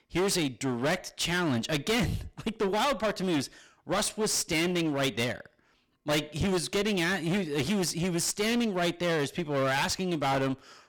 here's a direct challenge again like the wild part to me was russ was standing right there like he was getting at he, he was he was standing right there as people were asking about him